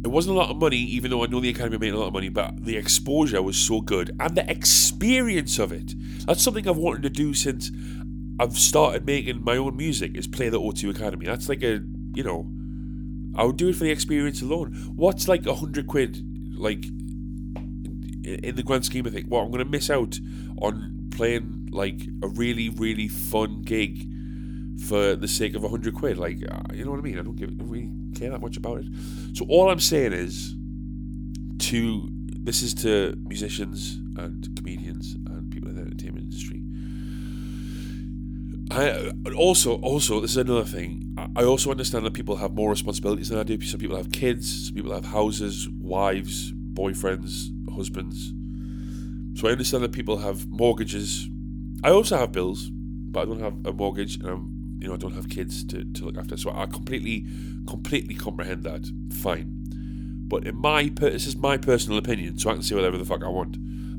it wasn't a lot of money, even though I know the Academy made a lot of money, but the exposure was so good. And the experience of it, that's something I've wanted to do since I've started making my own music is play the O2 Academy. That's like a, you know, I would do it for the experience alone. What's like a hundred quid, like in the grand scheme of things? What well, I'm going to miss out on playing, like a really, really fun gig. For the sake of a hundred quid, like you know what I mean. I don't give We really care that much about it. So all I'm saying is, to this is to musicians and comedians and people in the entertainment industry. I also, also, this is another thing. I also understand that people have more responsibilities than I do. Some people have kids. Some people have houses, wives, boyfriends, husbands. So I understand that people have mortgages. I also have bills, but I don't have a mortgage, and I'm. You know, I don't have kids to, to look after. So I completely, completely comprehend that. Fine. But in my, per- this is my personal opinion. So I can say whatever the fuck I want.